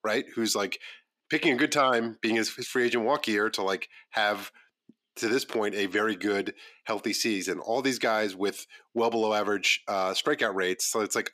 right, who's, like, picking a good time, being his free agent walk-year, to, like, have – to this point, a very good, healthy season. All these guys with well below average uh strikeout rates. So it's like